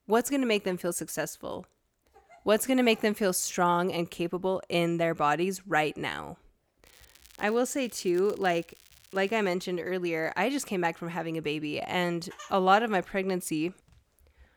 what's going to make them feel successful. What's going to make them feel strong and capable in their bodies right now. I will say, too, like, like I mentioned earlier, I just came back from having a baby, and a lot of my pregnancy